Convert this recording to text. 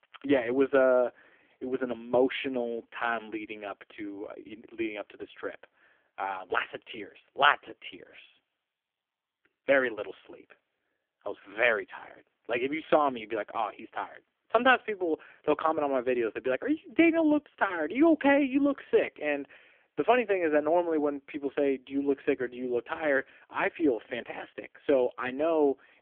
Yeah, it was, a, it was an emotional time leading up to, leading up to this trip. Uh, lots of tears, lots of tears. Very little sleep. I was very tired. Like if you saw me, you'd be like, Oh, he's tired. Sometimes people they'll comment on my videos, they'd be like, Are you Daniel looks tired? Are you okay? You look sick. And the funny thing is that normally when people say, Do you look sick or do you look tired? I feel fantastic. So I know